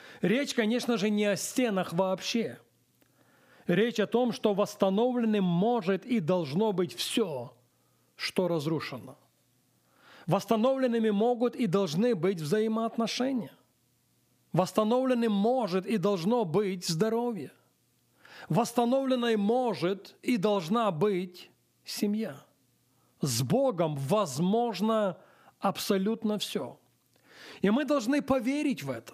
Речь, конечно же, не о стенах вообще. Речь о том, что восстановленным может и должно быть все, что разрушено. Восстановленными могут и должны быть взаимоотношения. Восстановленным может и должно быть здоровье. Восстановленной может и должна быть семья. С Богом возможно абсолютно все. И мы должны поверить в